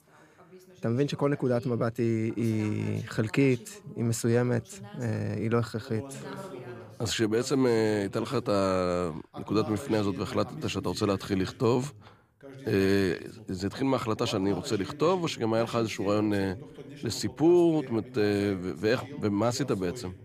אתה מבין שכל נקודת מבט היא חלקית, היא מסוימת, היא לא הכרחית. אז כשבעצם הייתה לך את הנקודת מפנה הזאת והחלטת שאתה רוצה להתחיל לכתוב, זה התחיל מההחלטה שאני רוצה לכתוב, או שגם היה לך איזשהו רעיון... לסיפור ואיך ו- ו- ו- ו- ומה עשית בעצם.